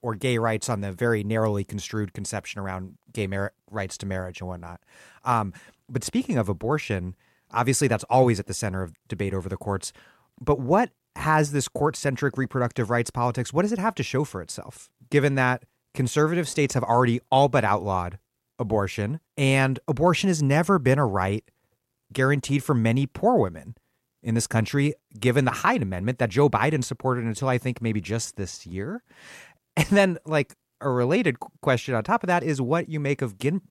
or gay rights on the very narrowly construed conception around gay merit, rights to marriage and whatnot um, but speaking of abortion obviously that's always at the center of debate over the courts but what has this court centric reproductive rights politics, what does it have to show for itself, given that conservative states have already all but outlawed abortion and abortion has never been a right guaranteed for many poor women in this country, given the Hyde Amendment that Joe Biden supported until I think maybe just this year? And then, like a related question on top of that is what you make of Gin-